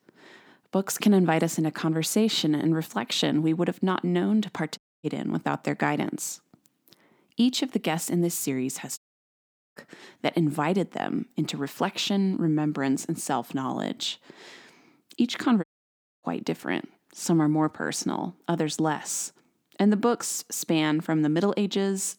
Books can invite us into conversation and reflection we would have not known to participate in without their guidance. Each of the guests in this series has book that invited them into reflection, remembrance, and self knowledge. Each conversation quite different. Some are more personal, others less. And the books span from the Middle Ages